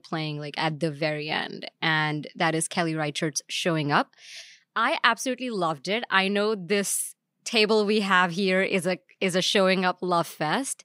playing like at the very end, and that is Kelly Reichert's showing up. I absolutely loved it. I know this table we have here is a is a showing up love fest.